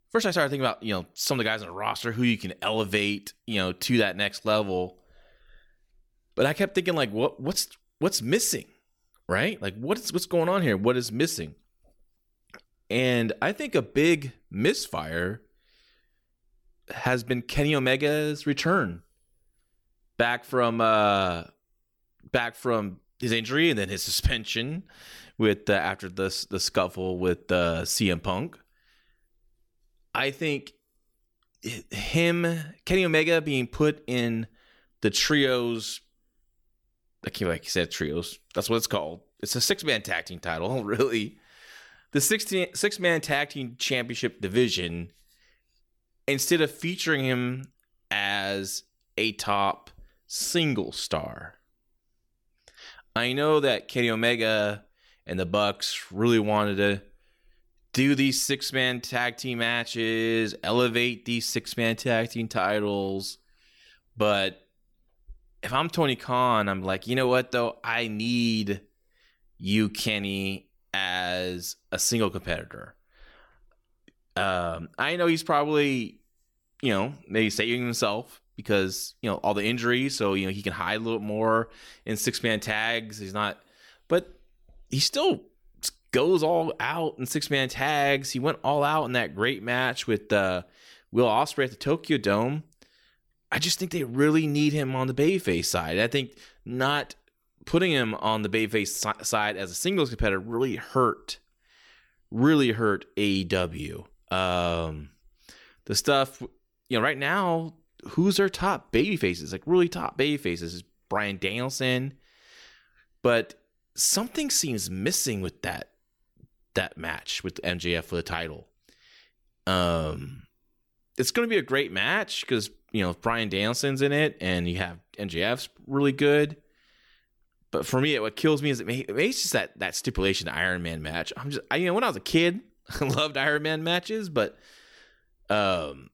first I started thinking about you know some of the guys on the roster who you can elevate you know to that next level. But I kept thinking, like, what, what's what's missing, right? Like, what's what's going on here? What is missing? And I think a big misfire has been Kenny Omega's return back from uh, back from his injury and then his suspension with uh, after this the scuffle with uh, CM Punk. I think him Kenny Omega being put in the trios. I can't, like you said, trios. That's what it's called. It's a six man tag team title, really. The six te- man tag team championship division, instead of featuring him as a top single star. I know that Kenny Omega and the Bucks really wanted to do these six man tag team matches, elevate these six man tag team titles, but. If I'm Tony Khan, I'm like, you know what though? I need you, Kenny, as a single competitor. Um, I know he's probably, you know, maybe saving himself because, you know, all the injuries. So, you know, he can hide a little more in six man tags. He's not, but he still goes all out in six man tags. He went all out in that great match with uh, Will Ospreay at the Tokyo Dome. I just think they really need him on the babyface side. I think not putting him on the babyface si- side as a singles competitor really hurt, really hurt AEW. Um, the stuff, you know, right now, who's our top babyfaces, like really top babyfaces? is Brian Danielson. But something seems missing with that, that match with MJF for the title. Um, it's going to be a great match because you know brian danielson's in it and you have NJFs really good but for me what kills me is it I may mean, it's just that that stipulation iron man match i'm just I, you know when i was a kid i loved iron man matches but um